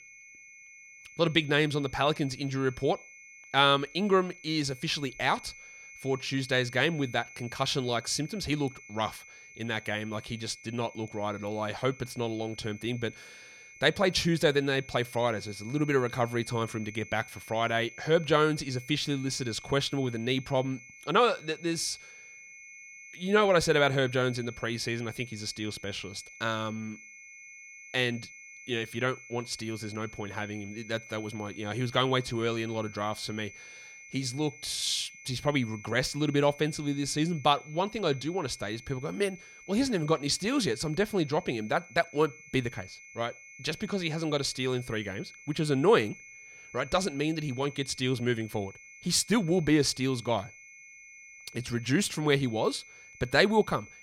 A lot of big names on the Pelicans injury report. Um, Ingram is officially out. For Tuesday's game with that concussion-like symptoms. He looked rough in that game. Like he just did not look right at all. I hope it's not a long-term thing, but they play Tuesday, then they play Friday. So it's a little bit of recovery time for him to get back for Friday. Herb Jones is officially listed as questionable with a knee problem. I know that there's You know what I said about Herb Jones in the preseason. I think he's a steal specialist. Um and you know, if you don't want steals, there's no point having him. That that was my you know, he was going way too early in a lot of drafts for me. He's looked, he's probably regressed a little bit offensively this season. But one thing I do want to state is people go, man, well, he hasn't even got any steals yet. So I'm definitely dropping him. That, that won't be the case, right? Just because he hasn't got a steal in three games, which is annoying, right, doesn't mean that he won't get steals moving forward. He still will be a steals guy. It's reduced from where he was, but they will come.